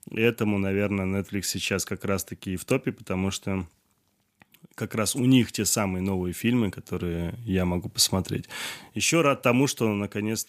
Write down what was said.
этому, наверное, Netflix сейчас как раз-таки и в топе, потому что как раз у них те самые новые фильмы, которые я могу посмотреть. Еще рад тому, что